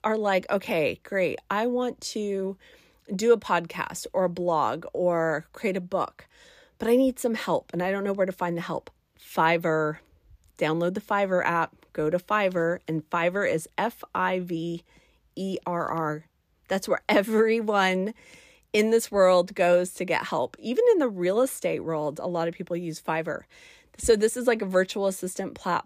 are like, okay, great, I want to do a podcast or a blog or create a book, but I need some help and I don't know where to find the help. Fiverr, download the Fiverr app. Go to Fiverr, and Fiverr is F I V E R R. That's where everyone in this world goes to get help. Even in the real estate world, a lot of people use Fiverr. So, this is like a virtual assistant